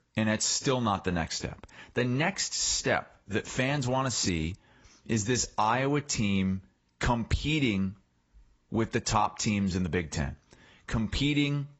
and that's still not the next step. The next step that fans want to see is this Iowa team competing with the top teams in the Big Ten, competing